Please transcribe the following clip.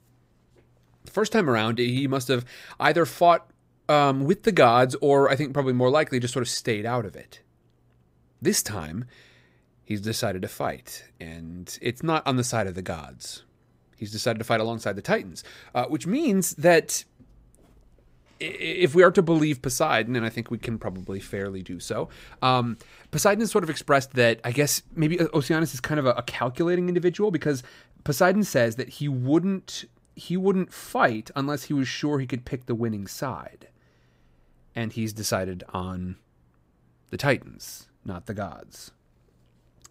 The first time around, he must have either fought um, with the gods or, I think, probably more likely, just sort of stayed out of it. This time, he's decided to fight, and it's not on the side of the gods. He's decided to fight alongside the Titans, uh, which means that. If we are to believe Poseidon, and I think we can probably fairly do so, um, Poseidon has sort of expressed that I guess maybe Oceanus is kind of a calculating individual because Poseidon says that he wouldn't he wouldn't fight unless he was sure he could pick the winning side, and he's decided on the Titans, not the gods.